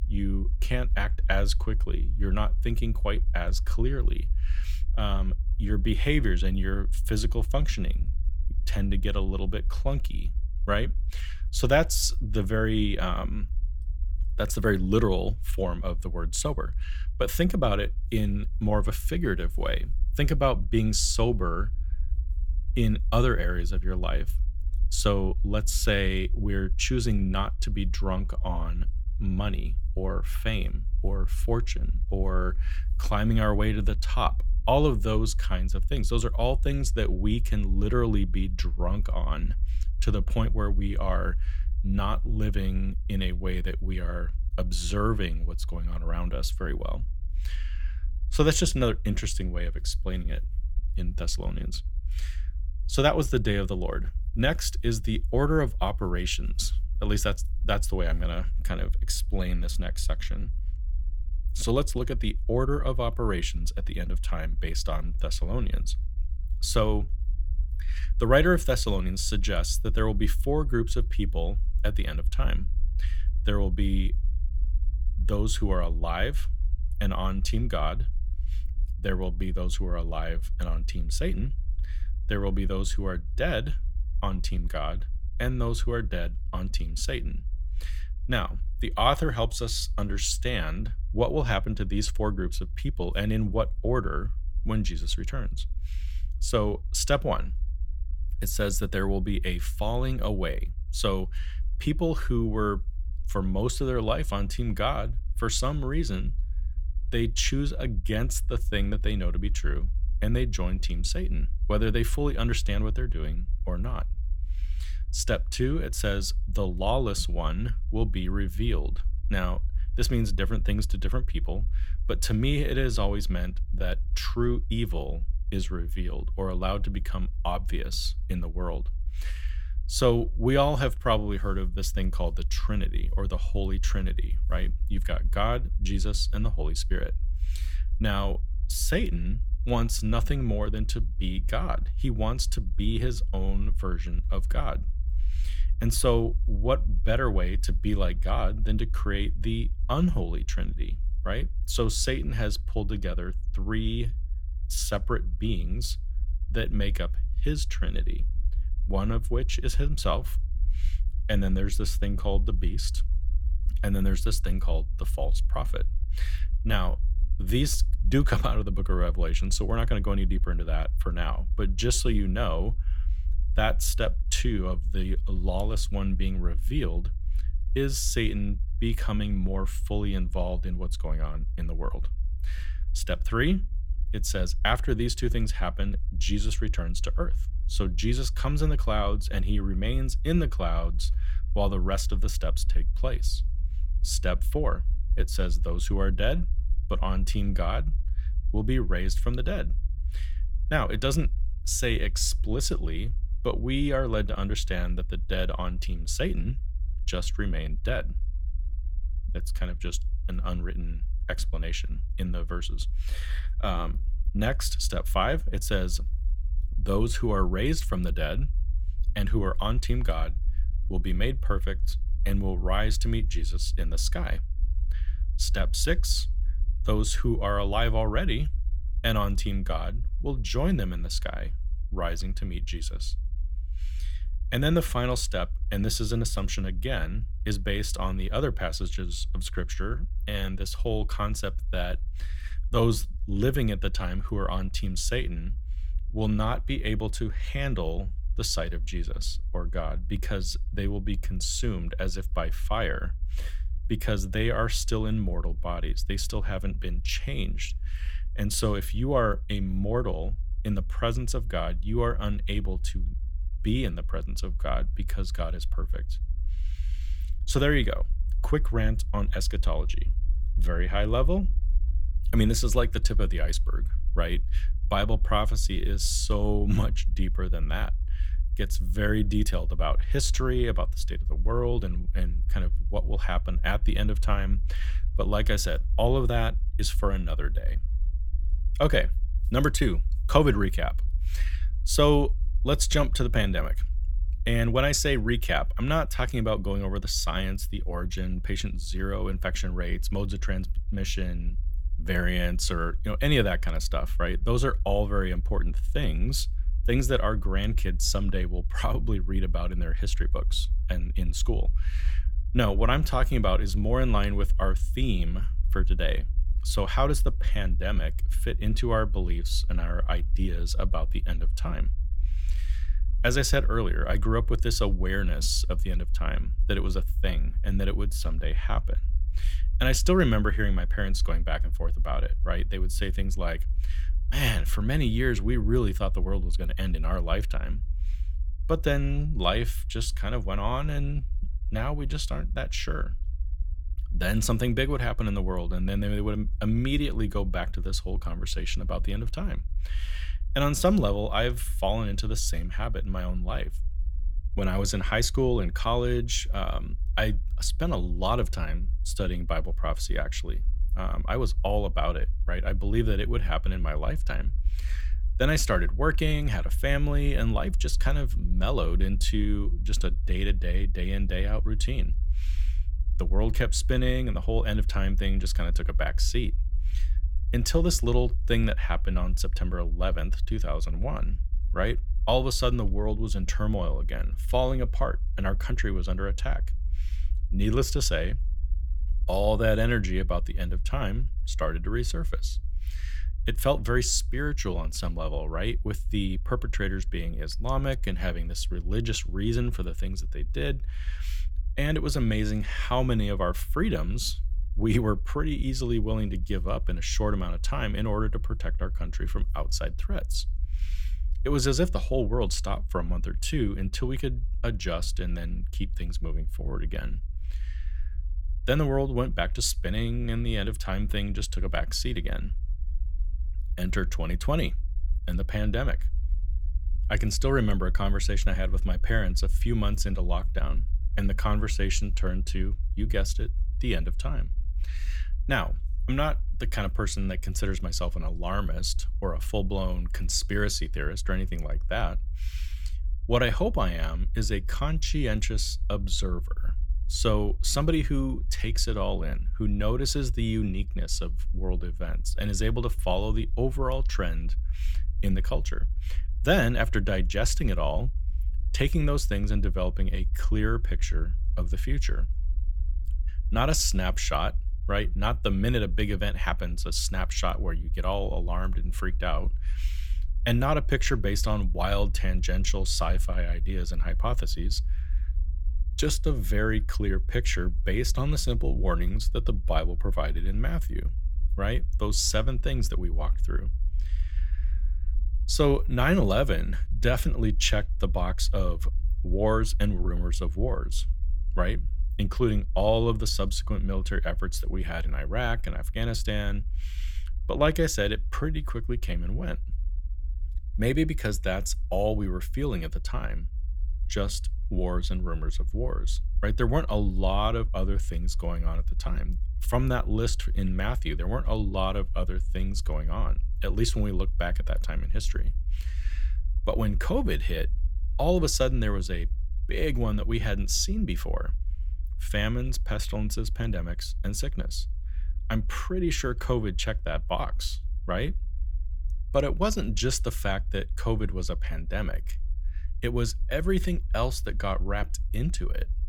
You can't act as quickly. You're not thinking quite as clearly. Um, your behaviors and your physical functioning tend to get a little bit clunky, right? So, that's the very, um, that's the very literal form of the word sober. But think about it in more of a figurative way. Think about being sober in other areas of your life. So let's say we're choosing not to be drunk on money or fame or fortune or climbing our way to the top, all of those kinds of things. Those are all things that we can literally be drunk on to the point where we are not living in a way that we are observing what's going on around us very well. So that's just another interesting way of explaining it in Thessalonians. So that was the day of the Lord. Next is the order of operations. At least that's that's the way I'm going to kind of explain this next section. So let's look at the order of operations at the end of time based on Thessalonians. So the writer of Thessalonians suggests that there will be four groups of people at the end of time, there will be those who are alive and on Team God. There will be those who are alive and on Team Satan. There will be those who are dead on Team God and those who are dead on Team Satan. Now, the author helps us understand what will happen to these four groups of people and in what order when Jesus returns. So, step one, it says that there will be a falling away. So, People who were for most of their life on Team God, for some reason, they choose against the thing that they know to be true and they join Team Satan, whether they fully understand what they're doing or not. Step two, it says, The lawless one will be revealed. Now, this means different things to different people, but to me, it has always meant that true evil is revealed or allowed to become obvious in the world. So, we all have probably heard of this thing called the Trinity or the Holy Trinity, right? You've got God, Jesus, and the Holy Spirit. Now, Satan wants nothing more than to be God. He wants to be his own version of God. And so, what better way to be like God than to create the unholy Trinity, right? So, Satan has pulled together three separate beings that make up his Trinity. One of which is himself. And then there's this thing called the beast. And then there's this thing called the false prophet. Now, these do come out of the book of Revelation. So we're not going to go any deeper into that for now. But just so you know, that step two of the lawless one being revealed is Satan becoming more fully involved in what's going on in the world. Step three it says, after these two things happen, Jesus returns to earth so jesus comes in the clouds and he remains in the clouds while the rest of the steps take place step four it says those who are dead but on team god will be raised from the dead now it doesn't say explicitly but we are led to understand that the dead on team satan just remain dead that's kind of just an unwritten explanation in the verses um, next step five it says those who are raised from the dead and who are on Team God will be made perfect and will rise to meet Jesus in the sky. Step six, those who are alive already and on Team God will join them in the sky, rising to meet Jesus. And then the final step, and this is an assumption again, is based on the other passages of Scripture and this whole concept that those living at the time who are on Team Satan. Will not be able to handle the sight of Jesus or God because they will be consumed as if by fire because they are still in mortal bodies. They still haven't been changed. And so, if you are a mortal in the presence of God, you are unable to be in the presence of God because God is perfect. So, there you go. Quick rant on eschatology. Very high level. I mean, this is like the tip of the iceberg, right? bible prophecy is so much deeper than that it gets very detailed about history about the state of the world and and kind of what will happen at the end of time but like i said all of that is for another day okay number two covid recap so let's jump to the pandemic and when i say recap i'm not talking about going over the science the origin patient zero infection rates modes of transmission variants or you know any of that kind of stuff right those are all very important things things that our grandkids someday will probably read about in their history books and in school no what i'm talking about is more in line with our theme for today so how does the pandemic fit into our beliefs and our ideas about the end of time as i said earlier i grew up with this awareness of the end of time that it was a thing and that it would someday happen and I still remember hearing my parents going back and forth about it, right? They would say things like, man, for many years, we really thought the world was going to end in our lifetime. But then life just kind of went on, and now we just aren't that sure. Then something big would happen in the world, and then they would immediately go back to this whole conversation about the end of time. And on some level, I've fallen into the same habit in my own life. When I was in high school and college, um, I spent a lot of time studying Bible prophecy, actually. Um, I was all about it, right? I believed that it would happen in my lifetime. Then I started working, had a family, and life just kind of mellowed into just a day to day, day in, day out routine. The world kept spinning, and the whole end of time thing just kind of took a back seat until this little thing that happened on September 11th, 2001, right? All of a sudden, the world was in turmoil again, falling apart, and our country was under attack. Needless to say, all that energy about the end of time started to resurface. It felt very spiritual on some level, right? With the perpetrators being Islamic and having this religious reason for the things that they did. And it was amazing how many of our freedoms we were pretty easily willing to give up in a short amount of time in order to protect our country from outside threats. It was as if the whole world stopped for a month or two until we could adjust and then keep things moving forward again. Then the world went back to spinning and the end of time thing just took a back seat again. Enter 2020 and the pandemic. I can still remember a conversation I had with my parents a few months into lockdown, and the conversation turned to, you guessed it, the end of time. Now, I'm not the kind of person that considers myself an alarmist or a full blown conspiracy theorist or anything like that. What I hope I am is a conscientious observer. So, somebody who takes it all in, who notices the uniqueness of world events and is able to follow the overall trend in the culture. Then, after digesting it all, taking those things and developing a clear picture of the future. Not a snapshot, right? Not the minute a big event happens, a snapshot where you get all alarmed and freaked out. And not a picture based on wild, tangential sci fi ideas and hypotheses. Just a very clear picture based on the simple warnings that the Bible provided in Matthew, right? Those seven things that we walked through. So 9 11 definitely checked the box of wars and rumors of wars, right? Including all of the subsequent military efforts that we had in Iraq and Afghanistan. But like I said, it pretty quickly came and went. Maybe because that's all we were feeling at the time, just. Wars and rumors of wars, right? There weren't a lot of other things going on at the time. From that list in Matthew, there weren't a lot of other things going on, at least when we look back at that time in history. But when COVID hit, all of a sudden there was a big one that we hadn't seen before famines, pestilences, pandemics, and sickness. I'm pretty sure COVID checked that box, right? But it wasn't just the fact that COVID was a pandemic it was everything else that got wrapped into it